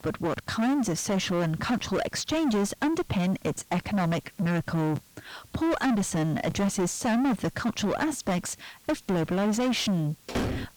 but what kinds of social and cultural exchanges underpin its economic miracle? Paul Anderson addresses some of the cultural aspects of globalization.